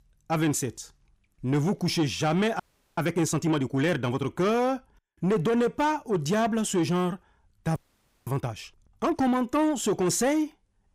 à 27. Ne vous couchez jamais avec un sentiment de colère dans votre cœur. Ne donnez pas au diable ce genre d'avantage. En commentant ce conseil,